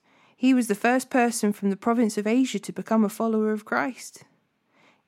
he was the first person from the province of asia to become a follower of christ